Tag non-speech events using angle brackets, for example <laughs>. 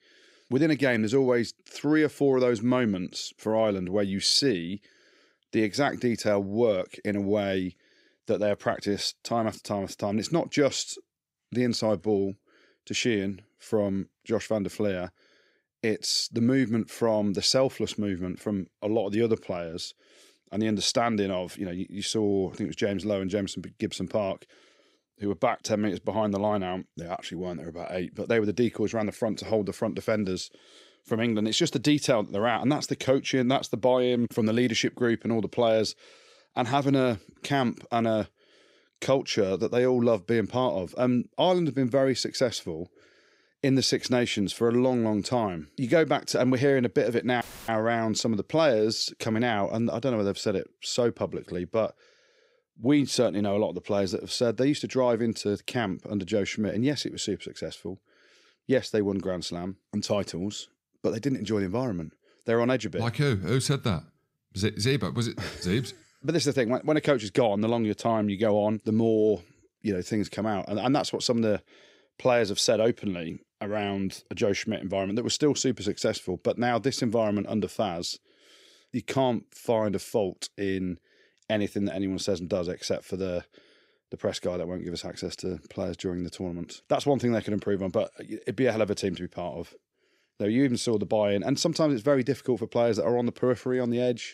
Within a game, there's always three or four of those moments for Ireland where you see the exact detail work in a way that they are practiced time after time after time. And it's not just the inside ball to Sheehan from Josh van der Vleer, it's the movement from the selfless movement from a lot of the other players. And the understanding of you know you saw I think it was James Lowe and James Gibson Park who were back ten minutes behind the line out. They actually weren't. They were about eight, but they were the decoys around the front to hold the front defenders from England. It's just the detail that they're at, and that's the coaching, that's the buy-in from the leadership group and all the players, and having a camp and a culture that they all love being part of. And um, Ireland have been very successful. In the Six Nations for a long, long time. You go back to, and we're hearing a bit of it now around some of the players coming out. And I don't know whether they've said it so publicly, but we certainly know a lot of the players that have said they used to drive into the camp under Joe Schmidt, and yes, it was super successful. Yes, they won Grand Slam and titles, but they didn't enjoy the environment. They're on edge a bit. Like who? Who said that? Zebu? Was it Zeebs? <laughs> but this is the thing: when a coach is gone, the longer your time you go on, the more you know things come out, and and that's what some of the players have said openly. Around a Joe Schmidt environment that was still super successful, but now this environment under Faz, you can't find a fault in anything that anyone says and does, except for the the press guy that won't give us access to players during the tournament. That's one thing they could improve on, but it'd be a hell of a team to be part of. Though you even saw the buy-in, and sometimes it's very difficult for players that are on the periphery, on the edge,